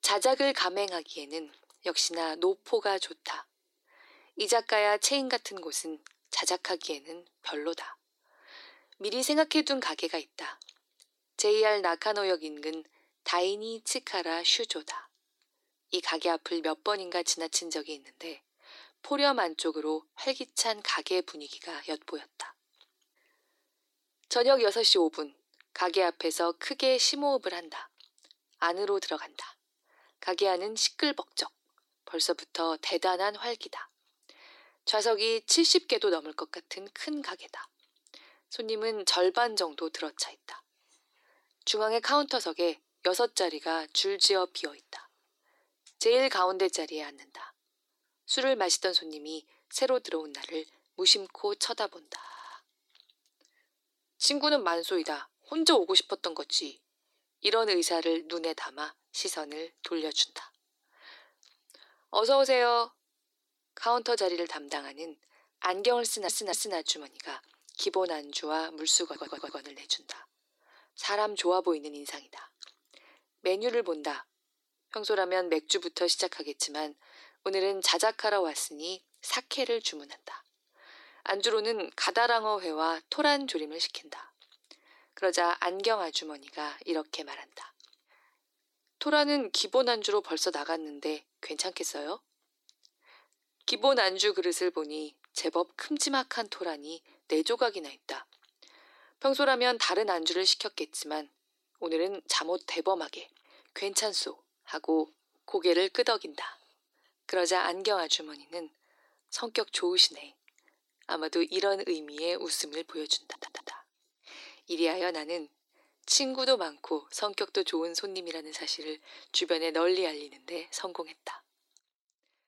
자작을 감행하기에는 역시나 노포가 좋다. 이자카야 체인 같은 곳은 자작하기에는 별로다. 미리 생각해둔 가게가 있다. JR 나카노역 인근 다이니 치카라 슈조다. 이 가게 앞을 몇 번인가 지나친 적이 있는데, 포렴 안쪽으로 활기찬 가게 분위기가 엿보였다. 저녁 6시 5분, 가게 앞에서 크게 심호흡을 한다. 안으로 들어간다. 가게 안은 시끌벅적. 벌써부터 대단한 활기다. 좌석이 70개도 넘을 것 같은 큰 가게다. 손님은 절반 정도 들어차 있다. 중앙의 카운터석에 여섯 자리가 줄지어 비어 있다. 제일 가운데 자리에 앉는다. 술을 마시던 손님이 새로 들어온 나를 무심코 쳐다본다. 친구는 만소이다. 혼자 오고 싶었던 거지. 이런 의사를 눈에 담아 시선을 돌려준다. 어서 오세요. 카운터 자리를 담당하는 안경을 쓴 아주머니가 기본 안주와 물수건을 내준다. 사람 좋아 보이는 인상이다. 메뉴를 본다. 평소라면 맥주부터 시작하겠지만, 오늘은 자작하러 왔으니 사케를 주문한다. 안주로는 가다랑어 회와 토란 조림을 시킨다. 그러자 안경 아주머니가 이렇게 말한다. 토란은 기본 안주로 벌써 나갔는데 괜찮겠어요? 기본 안주 그릇을 보니 제법 큼지막한 토란이 네 조각이나 있다. 평소라면 다른 안주를 시켰겠지만, 오늘은 잠옷 대범하게 괜찮소 하고 고개를 끄덕인다. 그러자 안경 아주머니는 성격 좋으시네. 아마도 이런 의미의 웃음을 보여준다. 이리하여 나는 친구도 많고 성격도 좋은 손님이라는 사실을 주변에 널리 알리는데 성공했다.